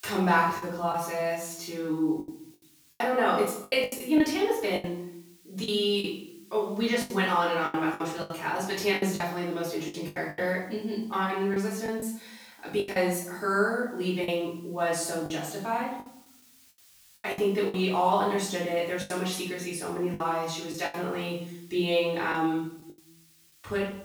come back to the Colossus to. I don't know. It's it's you know Tam has been the we just went on and on about how much we love Kaz, but Tam is definitely the most interesting character mm-hmm. on Resistance because her leaving was so justified. I think that we all understood it. There's so much secrecy, so many lies. She was definitely being um put